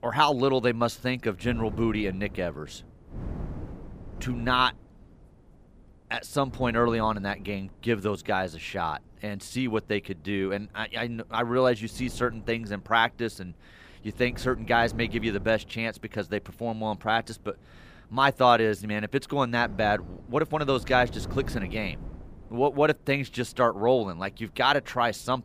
or how little they must think of General Booty and Nick Evers to not, at some point early on in that game, give those guys a shot and see what they could do. And I, I, I realize you see certain things in practice and you think certain guys may give you the best chance because they perform well in practice. But my thought is, man, if it's going that bad, what if one of those guys just clicks in a game? What, what if things just start rolling? Like, you've got to try